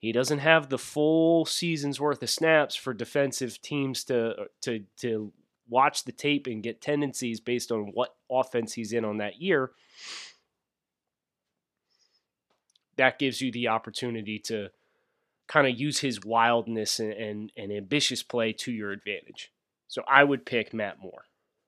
he doesn't have the full season's worth of snaps for defensive teams to to to. Watch the tape and get tendencies based on what offense he's in on that year. That gives you the opportunity to kind of use his wildness and, and, and ambitious play to your advantage. So I would pick Matt Moore.